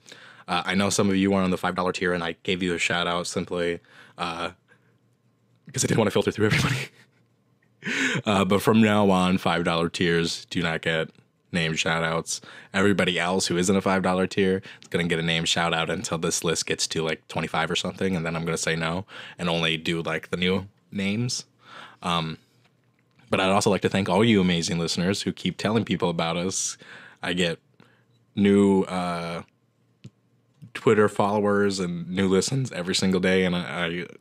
Uh, I know some of you are on the $5 tier, and I gave you a shout out simply. Uh, because I didn't want to filter through everybody. uh, but from now on, $5 tiers do not get name shout outs. Everybody else who isn't a $5 tier is going to get a name shout out until this list gets to like 25 or something. And then I'm going to say no and only do like the new names. Um, but I'd also like to thank all you amazing listeners who keep telling people about us. I get new, uh, Twitter followers and new listens every single day, and I, I,